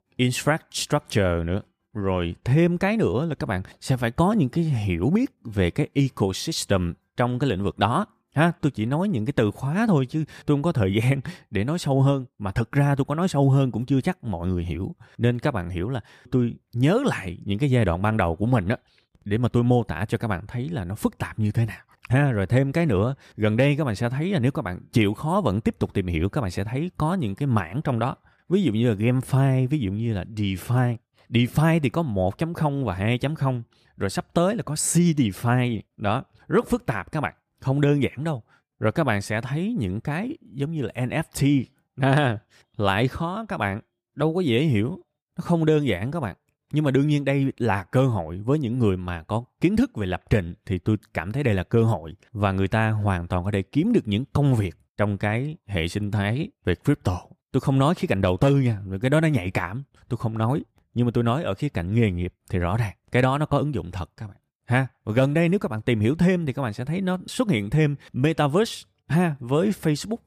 infrastructure nữa rồi thêm cái nữa là các bạn sẽ phải có những cái hiểu biết về cái ecosystem trong cái lĩnh vực đó ha tôi chỉ nói những cái từ khóa thôi chứ tôi không có thời gian để nói sâu hơn mà thực ra tôi có nói sâu hơn cũng chưa chắc mọi người hiểu nên các bạn hiểu là tôi nhớ lại những cái giai đoạn ban đầu của mình á để mà tôi mô tả cho các bạn thấy là nó phức tạp như thế nào ha rồi thêm cái nữa gần đây các bạn sẽ thấy là nếu các bạn chịu khó vẫn tiếp tục tìm hiểu các bạn sẽ thấy có những cái mảng trong đó ví dụ như là game ví dụ như là DeFi, DeFi thì có 1.0 và 2.0 rồi sắp tới là có CDFi đó, rất phức tạp các bạn không đơn giản đâu. Rồi các bạn sẽ thấy những cái giống như là NFT. À, lại khó các bạn. Đâu có dễ hiểu. Nó không đơn giản các bạn. Nhưng mà đương nhiên đây là cơ hội với những người mà có kiến thức về lập trình. Thì tôi cảm thấy đây là cơ hội. Và người ta hoàn toàn có thể kiếm được những công việc trong cái hệ sinh thái về crypto. Tôi không nói khía cạnh đầu tư nha. Cái đó nó nhạy cảm. Tôi không nói. Nhưng mà tôi nói ở khía cạnh nghề nghiệp thì rõ ràng. Cái đó nó có ứng dụng thật các bạn ha gần đây nếu các bạn tìm hiểu thêm thì các bạn sẽ thấy nó xuất hiện thêm metaverse ha với facebook